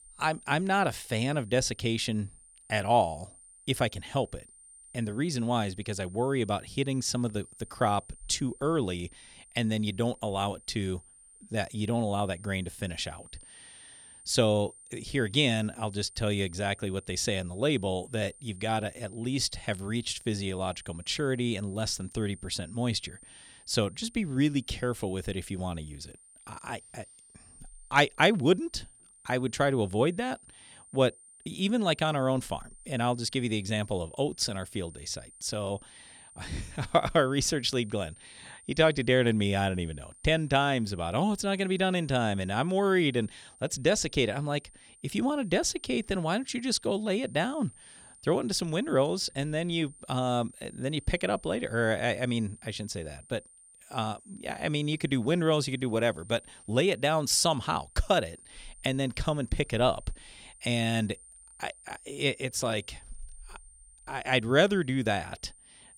I'm, I'm not a fan of desiccation at all if I can help it. And the reason why is because I worry about hitting some of the, the crop too early and then you don't allow it to that you don't allow that grain to finish out. So here again, I'll just tell you exactly what they say on the label that you've gotta at least have reached physiological maturity and less than thirty percent moisture. So just be really careful with it if you wanna use it. I I, I I wouldn't. I would try to avoid that. What even like on our own farm, and I'll just give you the example of oats in our field day site. So our research lead glenn he talked to darren and me i don't even know 10 times about oh it's not going to be done in time and i'm worried and let's desiccate it i'm like if you want to desiccate then why don't you just go lay it down throw it into some windrows and then you um, and then you pick it up later or i, I mean i shouldn't say that but uh, yeah i mean you could do windrows you could do whatever but lay it down somehow cut it and then come and pick it up and I, I, it, it's like I, i'd rather do that